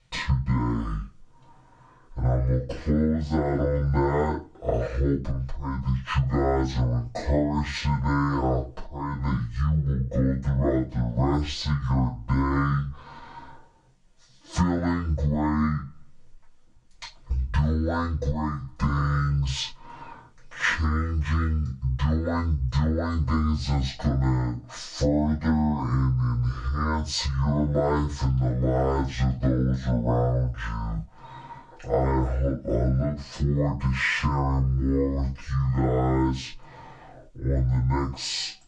today and i'm going to close out on that i hope and pray that you guys are encouraged today i pray that you will go throughout the rest of your day feeling great doing great things changing doing doing things that's going to further and enhance your life and the lives of those around you I look forward to sharing more with you guys on the